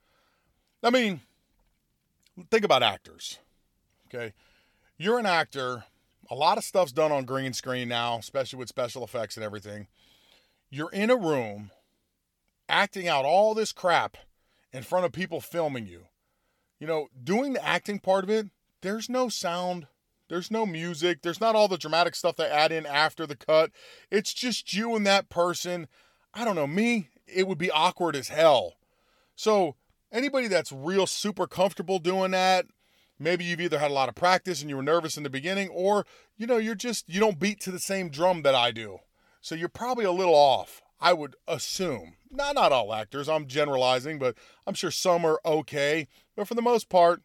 i mean think about actors okay you're an actor a lot of stuff's done on green screen now especially with special effects and everything you're in a room acting out all this crap in front of people filming you you know doing the acting part of it there's no sound there's no music. There's not all the dramatic stuff they add in after the cut. It's just you and that person. I don't know, me. It would be awkward as hell. So, anybody that's real super comfortable doing that, maybe you've either had a lot of practice and you were nervous in the beginning or you know, you're just you don't beat to the same drum that I do. So, you're probably a little off, I would assume. Not not all actors. I'm generalizing, but I'm sure some are okay. But for the most part,